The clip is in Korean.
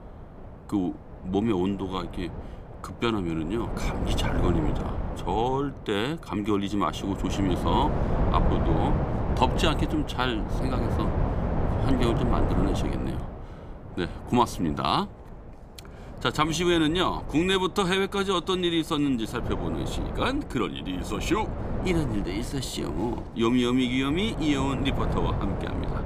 그... 몸의 온도가 이렇게 급변하면은요 감기 잘 걸립니다 절대 감기 걸리지 마시고 조심해서 앞으로도 덥지 않게 좀잘 생각해서 환경을 좀 만들어내셔야 겠네요 네 고맙습니다 자 잠시 후에는요 국내부터 해외까지 어떤 일이 있었는지 살펴보는 시간 그런 일이 있었슈 이런 일도 있었슈 요미요미 귀요미 이영훈 리포터와 함께 합니다